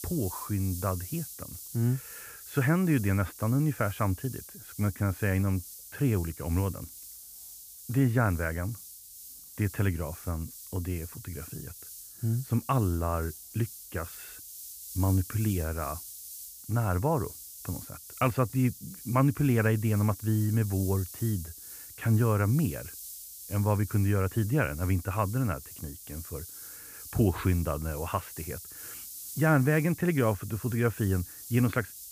påskyndadheten? Mm. Så händer ju det nästan ungefär samtidigt, skulle man kunna säga, inom tre olika områden. Det är järnvägen, det är telegrafen och det är fotografiet. Mm. Som alla lyckas manipulera närvaro. På något sätt. på Alltså att vi manipulerar idén om att vi med vår tid kan göra mer än vad vi kunde göra tidigare när vi inte hade den här tekniken för påskyndande och hastighet. Järnvägen, telegraf och fotografien ger någon slags